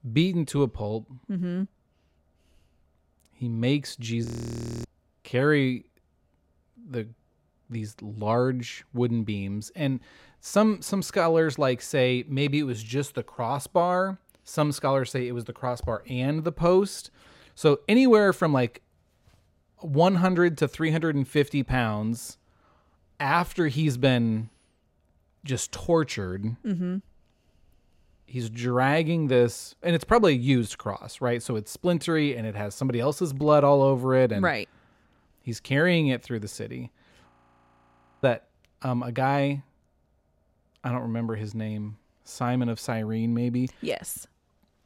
beaten to a pulp mm-hmm. he makes jesus carry the these large wooden beams and some some scholars like say maybe it was just the crossbar some scholars say it was the crossbar and the post, so anywhere from like one hundred to three hundred and fifty pounds after he's been just tortured mm-hmm. he's dragging this and it's probably a used cross right, so it's splintery and it has somebody else's blood all over it and right he's carrying it through the city. that um a guy i don't remember his name, Simon of Cyrene, maybe yes